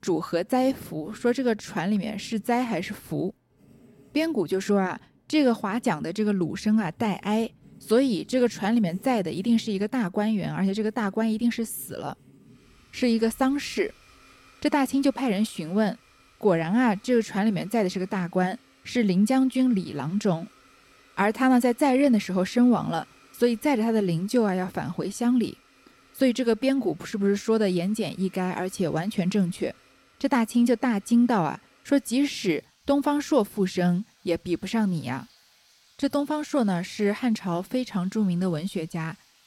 主和灾福？说这个船里面是灾还是福？边鼓就说啊，这个划桨的这个鲁生啊带哀，所以这个船里面载的一定是一个大官员，而且这个大官一定是死了，是一个丧事。这大清就派人询问，果然啊，这个船里面载的是个大官，是林将军李郎中，而他呢在在任的时候身亡了，所以载着他的灵柩啊要返回乡里。所以这个古鼓是不是说的言简意赅，而且完全正确？这大清就大惊道：“啊，说即使东方朔复生，也比不上你呀、啊！这东方朔呢，是汉朝非常著名的文学家